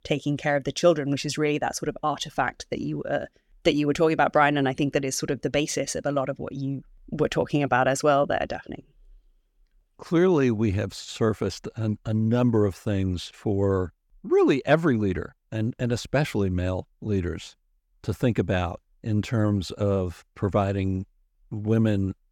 taking care of the children, which is really that sort of artifact that you were. Uh, that you were talking about brian and i think that is sort of the basis of a lot of what you were talking about as well there daphne clearly we have surfaced an, a number of things for really every leader and, and especially male leaders to think about in terms of providing women